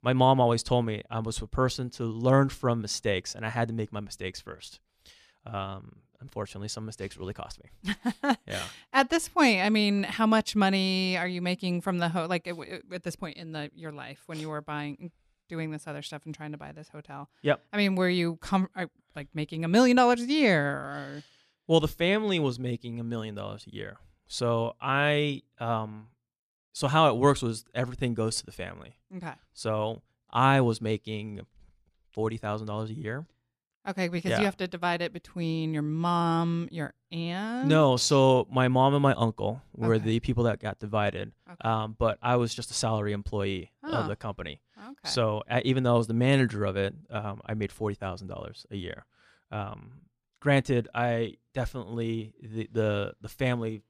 My mom always told me I was a person to learn from mistakes and I had to make my mistakes first. Um unfortunately some mistakes really cost me. yeah. At this point, I mean, how much money are you making from the ho like it, it, at this point in the your life when you were buying doing this other stuff and trying to buy this hotel? Yeah. I mean, were you com- are, like making a million dollars a year? Or? Well, the family was making a million dollars a year. So, I um so, how it works was everything goes to the family, okay, so I was making forty thousand dollars a year, okay, because yeah. you have to divide it between your mom, your aunt no, so my mom and my uncle were okay. the people that got divided, okay. um, but I was just a salary employee oh. of the company okay so I, even though I was the manager of it, um, I made forty thousand dollars a year um, Granted, I definitely the, the the family